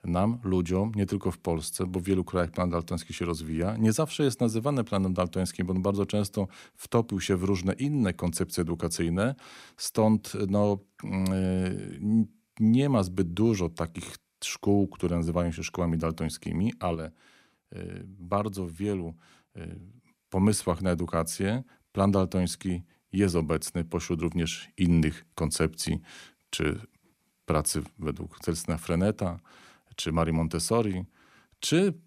nam, ludziom, nie tylko w Polsce, bo w wielu krajach Plan Daltoński się rozwija. Nie zawsze jest nazywany Planem Daltońskim, bo on bardzo często wtopił się w różne inne koncepcje edukacyjne. Stąd no, nie ma zbyt dużo takich szkół, które nazywają się szkołami daltońskimi, ale w bardzo w wielu pomysłach na edukację Plan Daltoński jest obecny pośród również innych koncepcji czy pracy według Celsna freneta czy Marii Montessori, czy